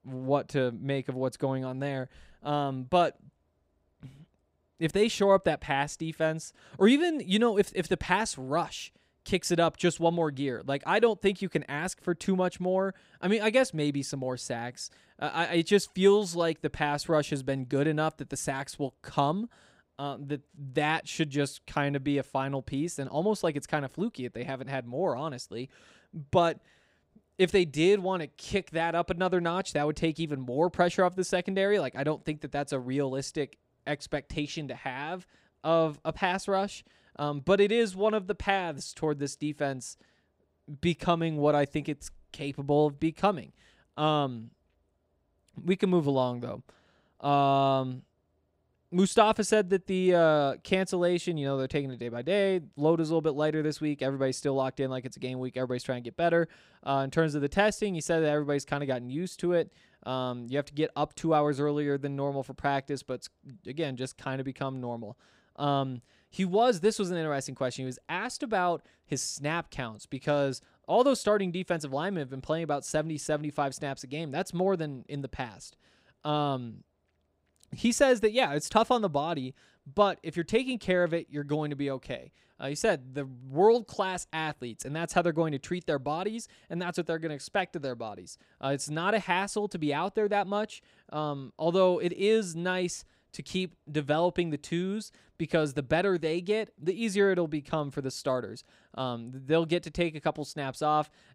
What to make of what's going on there? Um, but if they shore up that pass defense, or even you know, if if the pass rush kicks it up just one more gear, like I don't think you can ask for too much more. I mean, I guess maybe some more sacks. Uh, I it just feels like the pass rush has been good enough that the sacks will come. Uh, that that should just kind of be a final piece, and almost like it's kind of fluky if they haven't had more, honestly. But. If they did want to kick that up another notch, that would take even more pressure off the secondary. Like, I don't think that that's a realistic expectation to have of a pass rush. Um, but it is one of the paths toward this defense becoming what I think it's capable of becoming. Um, we can move along, though. Um,. Mustafa said that the uh, cancellation, you know, they're taking it day by day. Load is a little bit lighter this week. Everybody's still locked in like it's a game week. Everybody's trying to get better. Uh, in terms of the testing, he said that everybody's kind of gotten used to it. Um, you have to get up two hours earlier than normal for practice, but it's, again, just kind of become normal. Um, he was, this was an interesting question. He was asked about his snap counts because all those starting defensive linemen have been playing about 70, 75 snaps a game. That's more than in the past. Um, he says that, yeah, it's tough on the body, but if you're taking care of it, you're going to be okay. Uh, he said the world class athletes, and that's how they're going to treat their bodies, and that's what they're going to expect of their bodies. Uh, it's not a hassle to be out there that much, um, although it is nice to keep developing the twos because the better they get, the easier it'll become for the starters. Um, they'll get to take a couple snaps off.